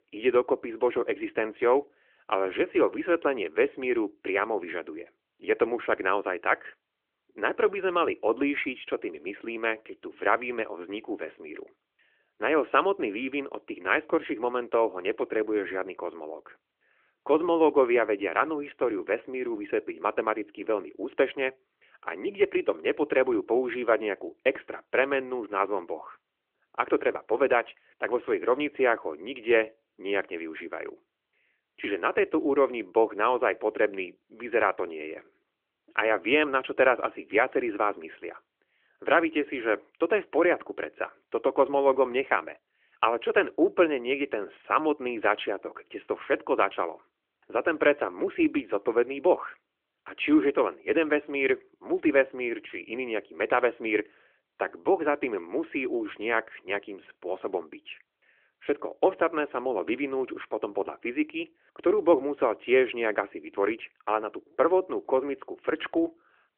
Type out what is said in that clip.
ide dokopy s Božou existenciou, ale že si ho vysvetlenie vesmíru priamo vyžaduje. Je tomu však naozaj tak? Najprv by sme mali odlíšiť, čo tým myslíme, keď tu vravíme o vzniku vesmíru. Na jeho samotný vývin od tých najskorších momentov ho nepotrebuje žiadny kozmológ. Kozmológovia vedia ranú históriu vesmíru vysvetliť matematicky veľmi úspešne a nikde pritom nepotrebujú používať nejakú extra premennú s názvom Boh. Ak to treba povedať, tak vo svojich rovniciach ho nikde nijak nevyužívajú. Čiže na tejto úrovni Boh naozaj potrebný vyzerá to nie je. A ja viem, na čo teraz asi viacerí z vás myslia. Vravíte si, že toto je v poriadku predsa, toto kozmologom necháme. Ale čo ten úplne niekde ten samotný začiatok, kde si to všetko začalo, za ten predsa musí byť zodpovedný Boh. A či už je to len jeden vesmír, multivesmír či iný nejaký metavesmír, tak Boh za tým musí už nejak, nejakým spôsobom byť. Všetko ostatné sa mohlo vyvinúť už potom podľa fyziky, ktorú Boh musel tiež nejak asi vytvoriť, ale na tú prvotnú kozmickú frčku